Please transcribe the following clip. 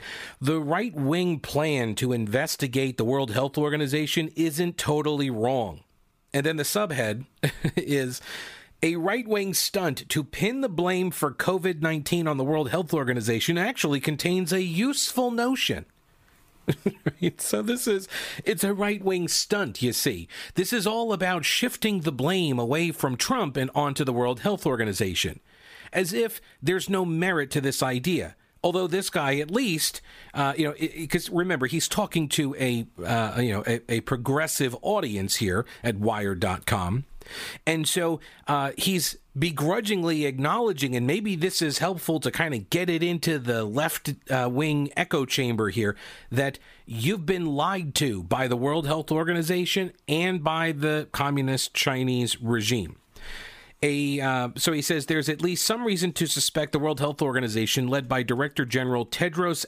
the right-wing plan to investigate the world health organization isn't totally wrong and then the subhead is a right-wing stunt to pin the blame for COVID-19 on the World Health Organization actually contains a useful notion. so this is—it's a right-wing stunt, you see. This is all about shifting the blame away from Trump and onto the World Health Organization, as if there's no merit to this idea. Although this guy, at least, uh, you know, because remember, he's talking to a uh, you know a, a progressive audience here at Wired.com. And so uh, he's begrudgingly acknowledging, and maybe this is helpful to kind of get it into the left-wing uh, echo chamber here that you've been lied to by the World Health Organization and by the communist Chinese regime. A uh, so he says, there's at least some reason to suspect the World Health Organization, led by Director General Tedros